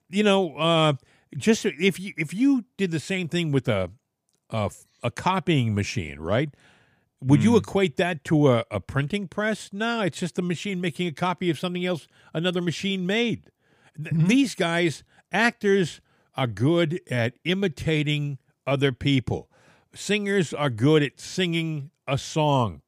You know uh, just if you if you did the same thing with a a, a copying machine, right? would mm-hmm. you equate that to a, a printing press? No it's just a machine making a copy of something else, another machine made. Mm-hmm. These guys, actors are good at imitating other people. Singers are good at singing a song,